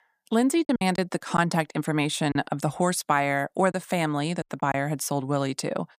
Lindsay demanded the contact information of the horse buyer or the family that the buyer had sold Willie to.